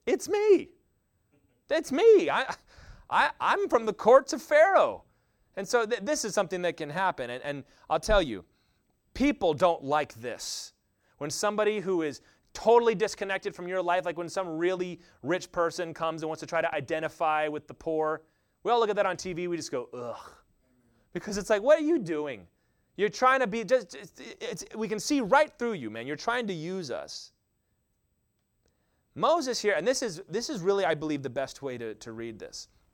It's me. It's me. I, I, I'm from the courts of Pharaoh. And so th- this is something that can happen. And, and I'll tell you, people don't like this. When somebody who is totally disconnected from your life like when some really rich person comes and wants to try to identify with the poor we all look at that on tv we just go ugh because it's like what are you doing you're trying to be just it's, it's, we can see right through you man you're trying to use us moses here and this is this is really i believe the best way to, to read this